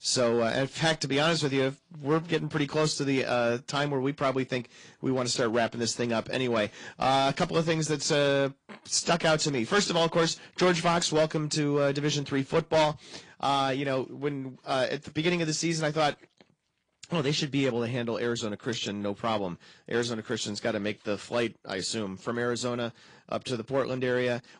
so uh, in fact to be honest with you we're getting pretty close to the uh, time where we probably think we want to start wrapping this thing up anyway uh, a couple of things that uh, stuck out to me first of all of course george fox welcome to uh, division 3 football uh, you know when uh, at the beginning of the season i thought Oh, they should be able to handle Arizona Christian, no problem. Arizona Christian's got to make the flight, I assume, from Arizona up to the Portland area.